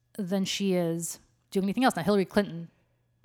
then she is doing anything else. Now Hillary Clinton